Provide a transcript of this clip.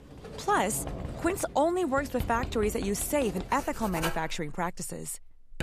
Plus, Quince only works with factories that use safe and ethical manufacturing practices